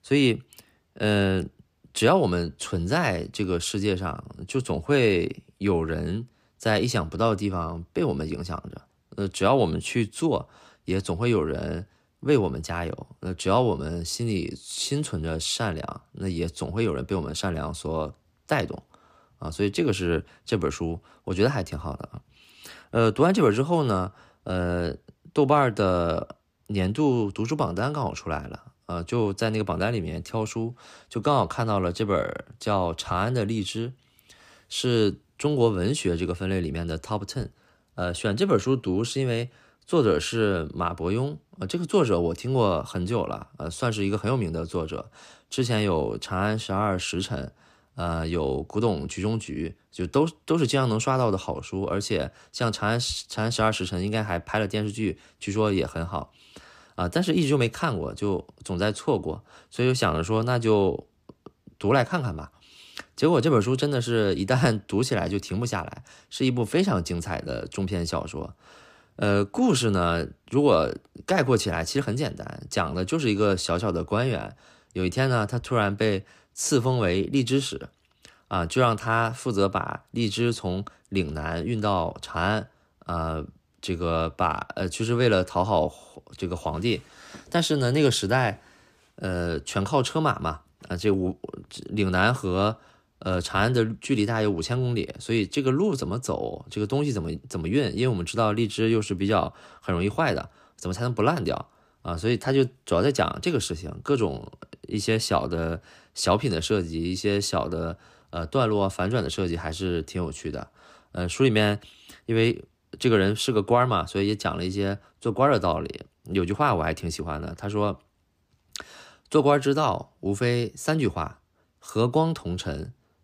所以，呃，只要我们存在这个世界上，就总会有人。在意想不到的地方被我们影响着，呃，只要我们去做，也总会有人为我们加油。呃，只要我们心里心存着善良，那也总会有人被我们善良所带动，啊，所以这个是这本书，我觉得还挺好的啊。呃，读完这本之后呢，呃，豆瓣的年度读书榜单刚好出来了，啊，就在那个榜单里面挑书，就刚好看到了这本叫《长安的荔枝》，是。中国文学这个分类里面的 top ten，呃，选这本书读是因为作者是马伯庸呃，这个作者我听过很久了，呃，算是一个很有名的作者，之前有《长安十二时辰》，呃，有《古董局中局》，就都都是经常能刷到的好书，而且像《长安长安十二时辰》应该还拍了电视剧，据说也很好，啊、呃，但是一直就没看过，就总在错过，所以就想着说，那就读来看看吧。结果这本书真的是一旦读起来就停不下来，是一部非常精彩的中篇小说。呃，故事呢，如果概括起来其实很简单，讲的就是一个小小的官员，有一天呢，他突然被赐封为荔枝使，啊，就让他负责把荔枝从岭南运到长安，啊，这个把呃，就是为了讨好这个皇帝。但是呢，那个时代，呃，全靠车马嘛，啊，这五岭南和呃，长安的距离大约有五千公里，所以这个路怎么走，这个东西怎么怎么运？因为我们知道荔枝又是比较很容易坏的，怎么才能不烂掉啊？所以他就主要在讲这个事情，各种一些小的小品的设计，一些小的呃段落反转的设计还是挺有趣的。呃，书里面因为这个人是个官嘛，所以也讲了一些做官的道理。有句话我还挺喜欢的，他说：“做官之道无非三句话：和光同尘。”